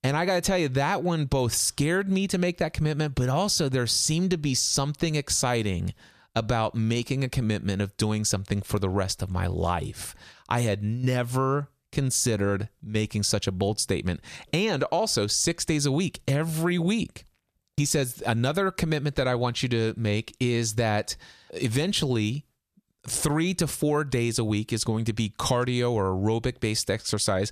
And I got to tell you, that one both scared me to make that commitment, but also there seemed to be something exciting about making a commitment of doing something for the rest of my life. I had never. Considered making such a bold statement. And also, six days a week, every week, he says another commitment that I want you to make is that eventually, three to four days a week is going to be cardio or aerobic based